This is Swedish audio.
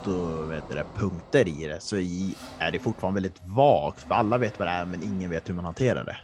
och vet det där, punkter i det så är det fortfarande väldigt vagt för alla vet vad det är, men ingen vet hur man hanterar det